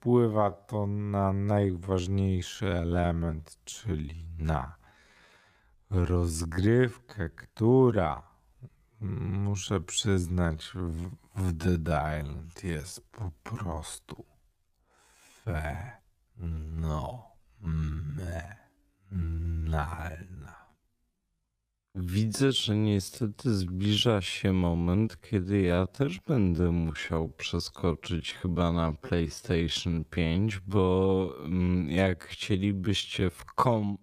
to na najważniejszy element, czyli na rozgrywkę, która muszę przyznać, w The Island jest po prostu fenomenalna. Widzę, że niestety zbliża się moment, kiedy ja też będę musiał przeskoczyć chyba na PlayStation 5, bo jak chcielibyście w kom-